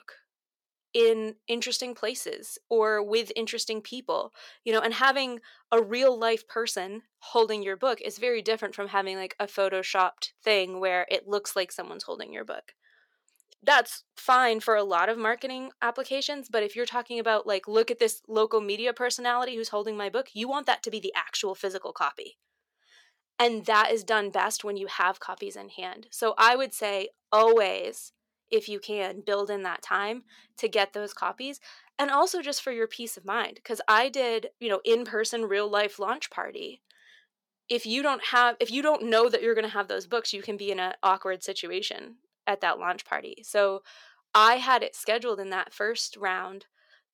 in interesting places or with interesting people. You know, and having a real life person holding your book is very different from having like a photoshopped thing where it looks like someone's holding your book. That's fine for a lot of marketing applications, but if you're talking about like look at this local media personality who's holding my book, you want that to be the actual physical copy. And that is done best when you have copies in hand. So I would say, always, if you can, build in that time to get those copies. And also, just for your peace of mind, because I did, you know, in person, real life launch party. If you don't have, if you don't know that you're going to have those books, you can be in an awkward situation at that launch party. So I had it scheduled in that first round